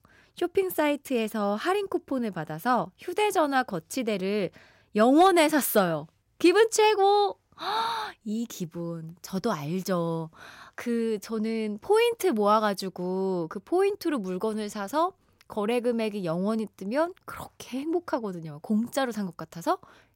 쇼핑 사이트에서 할인쿠폰을 받아서 휴대전화 거치대를 영원에 샀어요. 기분 최고! 이 기분 저도 알죠. 그 저는 포인트 모아가지고 그 포인트로 물건을 사서 거래금액이 0원이 뜨면 그렇게 행복하거든요. 공짜로 산것 같아서